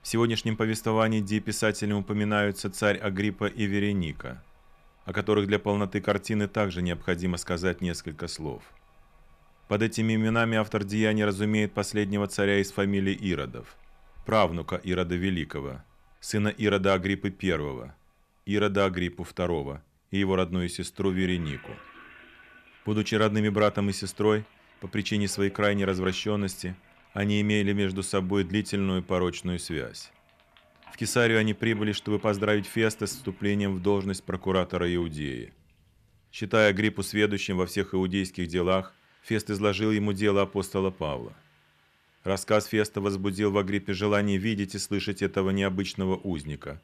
В сегодняшнем повествовании писателям упоминаются царь Агриппа и Вереника, о которых для полноты картины также необходимо сказать несколько слов. Под этими именами автор Деяния разумеет последнего царя из фамилии Иродов, правнука Ирода Великого, сына Ирода Агриппы I, Ирода Агриппу II и его родную сестру Веренику. Будучи родными братом и сестрой, по причине своей крайней развращенности, они имели между собой длительную порочную связь. В Кесарию они прибыли, чтобы поздравить Феста с вступлением в должность прокуратора Иудеи. Считая Гриппу сведущим во всех иудейских делах, Фест изложил ему дело апостола Павла. Рассказ Феста возбудил во Гриппе желание видеть и слышать этого необычного узника,